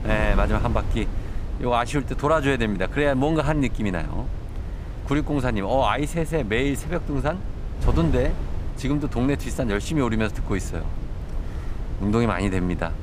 마지막 한 바퀴. 이거 아쉬울 때 돌아줘야 됩니다. 그래야 뭔가 한 느낌이 나요. 9604님, 어, 아이 셋에 매일 새벽 등산? 저도인데 지금도 동네 뒷산 열심히 오르면서 듣고 있어요. 운동이 많이 됩니다.